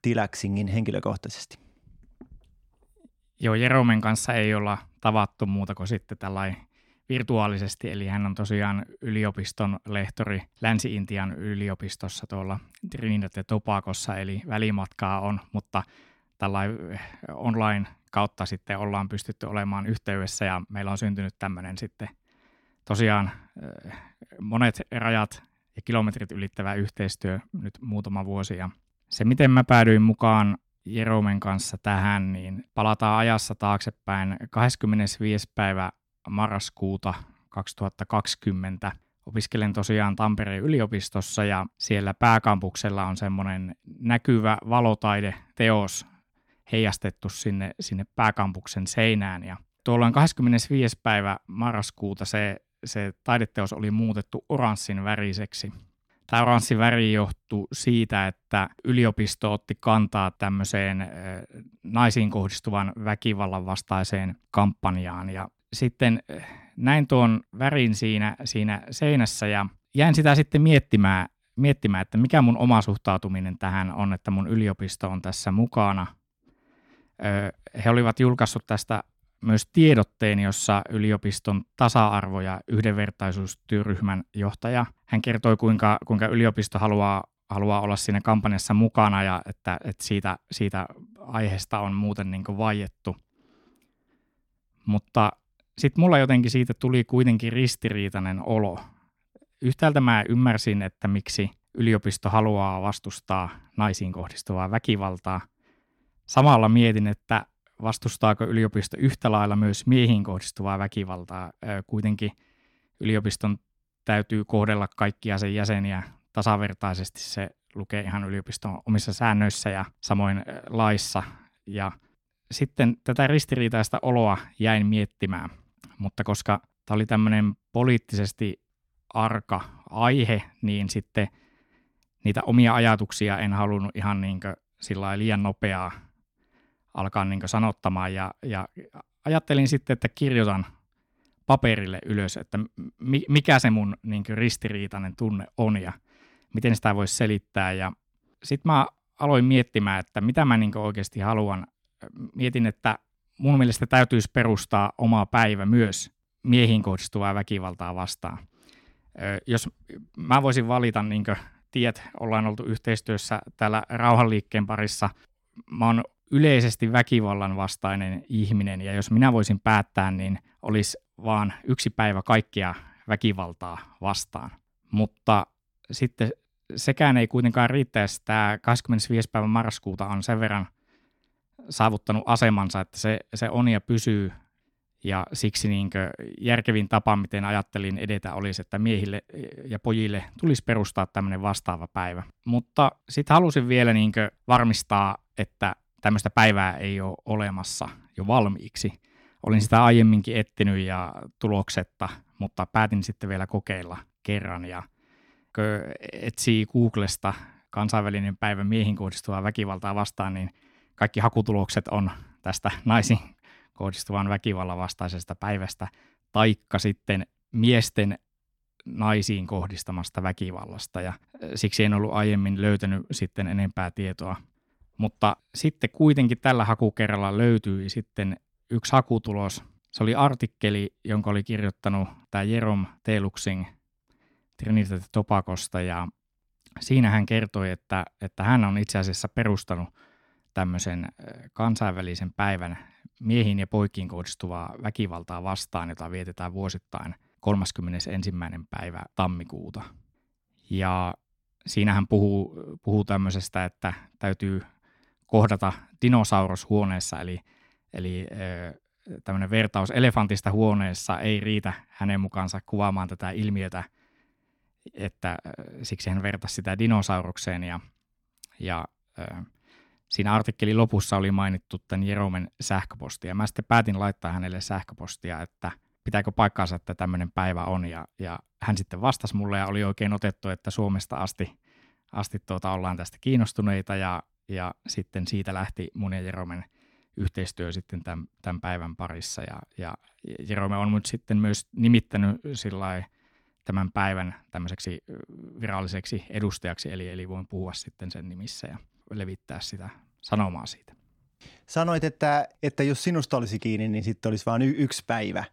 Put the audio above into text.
Tilaxingin henkilökohtaisesti? Joo, Jeromen kanssa ei olla tavattu muuta kuin sitten tällainen virtuaalisesti, eli hän on tosiaan yliopiston lehtori Länsi-Intian yliopistossa tuolla Trinidad ja Topakossa, eli välimatkaa on, mutta tällai- online kautta sitten ollaan pystytty olemaan yhteydessä ja meillä on syntynyt tämmöinen sitten tosiaan monet rajat ja kilometrit ylittävä yhteistyö nyt muutama vuosi ja se miten mä päädyin mukaan Jeromen kanssa tähän, niin palataan ajassa taaksepäin. 25. päivä marraskuuta 2020. Opiskelen tosiaan Tampereen yliopistossa ja siellä pääkampuksella on semmoinen näkyvä valotaideteos heijastettu sinne, sinne pääkampuksen seinään. Ja tuolloin 25. päivä marraskuuta se, se taideteos oli muutettu oranssin väriseksi. Tämä oranssi väri johtui siitä, että yliopisto otti kantaa tämmöiseen äh, naisiin kohdistuvan väkivallan vastaiseen kampanjaan. Ja sitten näin tuon värin siinä, siinä seinässä ja jäin sitä sitten miettimään, miettimään, että mikä mun oma suhtautuminen tähän on, että mun yliopisto on tässä mukana. He olivat julkaissut tästä myös tiedotteen, jossa yliopiston tasa-arvo- ja yhdenvertaisuustyöryhmän johtaja, hän kertoi kuinka, kuinka yliopisto haluaa, haluaa olla siinä kampanjassa mukana ja että, että siitä, siitä, aiheesta on muuten niin vaiettu. Mutta sitten mulla jotenkin siitä tuli kuitenkin ristiriitainen olo. Yhtäältä mä ymmärsin, että miksi yliopisto haluaa vastustaa naisiin kohdistuvaa väkivaltaa. Samalla mietin, että vastustaako yliopisto yhtä lailla myös miehiin kohdistuvaa väkivaltaa. Kuitenkin yliopiston täytyy kohdella kaikkia sen jäseniä tasavertaisesti. Se lukee ihan yliopiston omissa säännöissä ja samoin laissa. Ja sitten tätä ristiriitaista oloa jäin miettimään, mutta koska tämä oli tämmöinen poliittisesti arka aihe, niin sitten niitä omia ajatuksia en halunnut ihan niin kuin sillä liian nopeaa alkaa niin sanottamaan ja, ja, ajattelin sitten, että kirjoitan paperille ylös, että mikä se mun niin kuin ristiriitainen tunne on ja miten sitä voisi selittää sitten mä aloin miettimään, että mitä mä niin oikeasti haluan Mietin, että mun mielestä täytyisi perustaa oma päivä myös miehiin kohdistuvaa väkivaltaa vastaan. Jos mä voisin valita, niin kuin tiedät, ollaan oltu yhteistyössä täällä rauhanliikkeen parissa. Mä oon yleisesti väkivallan vastainen ihminen, ja jos minä voisin päättää, niin olisi vaan yksi päivä kaikkia väkivaltaa vastaan. Mutta sitten sekään ei kuitenkaan riittäisi, että tämä 25. marraskuuta on sen verran, saavuttanut asemansa, että se, se on ja pysyy ja siksi niin järkevin tapa, miten ajattelin edetä, olisi, että miehille ja pojille tulisi perustaa tämmöinen vastaava päivä. Mutta sitten halusin vielä niin varmistaa, että tämmöistä päivää ei ole olemassa jo valmiiksi. Olin sitä aiemminkin ettinyt ja tuloksetta, mutta päätin sitten vielä kokeilla kerran ja kun etsii Googlesta kansainvälinen päivä miehiin kohdistuvaa väkivaltaa vastaan, niin kaikki hakutulokset on tästä naisiin kohdistuvan väkivallan vastaisesta päivästä, taikka sitten miesten naisiin kohdistamasta väkivallasta. Ja siksi en ollut aiemmin löytänyt sitten enempää tietoa. Mutta sitten kuitenkin tällä hakukerralla löytyi sitten yksi hakutulos. Se oli artikkeli, jonka oli kirjoittanut tämä Jerom Teluxing Trinidad Topakosta. Ja siinä hän kertoi, että, että hän on itse asiassa perustanut tämmöisen kansainvälisen päivän miehiin ja poikiin kohdistuvaa väkivaltaa vastaan, jota vietetään vuosittain 31. päivä tammikuuta. Ja siinähän puhuu, puhuu tämmöisestä, että täytyy kohdata dinosaurus huoneessa, eli, eli, tämmöinen vertaus elefantista huoneessa ei riitä hänen mukaansa kuvaamaan tätä ilmiötä, että siksi hän vertaisi sitä dinosaurukseen ja, ja siinä artikkelin lopussa oli mainittu tämän Jeromen sähköposti, ja mä sitten päätin laittaa hänelle sähköpostia, että pitääkö paikkaansa, että tämmöinen päivä on, ja, ja hän sitten vastasi mulle, ja oli oikein otettu, että Suomesta asti, asti tuota, ollaan tästä kiinnostuneita, ja, ja, sitten siitä lähti mun ja Jeromen yhteistyö sitten tämän, tämän päivän parissa, ja, ja Jerome on nyt sitten myös nimittänyt tämän päivän tämmöiseksi viralliseksi edustajaksi, eli, eli voin puhua sitten sen nimissä. Ja levittää sitä sanomaa siitä. Sanoit, että, että jos sinusta olisi kiinni, niin sitten olisi vain y- yksi päivä,